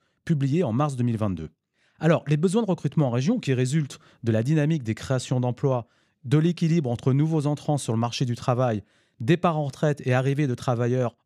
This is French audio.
publiée en mars 2022. Alors, les besoins de recrutement en région qui résultent de la dynamique des créations d'emplois, de l'équilibre entre nouveaux entrants sur le marché du travail, Départ en retraite et arrivée de travailleurs